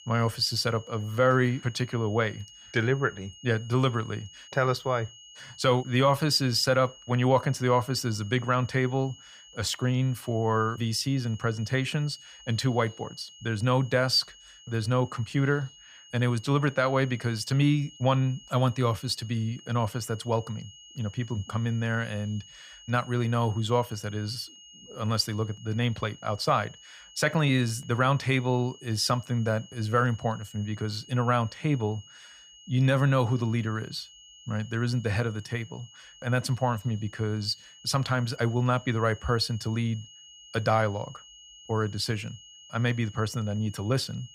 my office is set up a very particular way. Deliberately? Yeah, deliberately. Tell us why. So the office is set up. When you walk into the office, there's a big round table, a screen for VCs and presentations, and two whiteboards. There's no desk. There's no computer, and it was deliberate that way because to me, one, I want the office to be an office that's welcoming. You know, people can come in there and not really know whose office that is unless they look at the nameplate outside. Secondly, is the round table is something that is very important for me because in a round table, you never know who the leader is right there isn't the head of the table and that's important for me because sometimes i will not be the right person to lead a dialogue or a decision i may be the person that i need to listen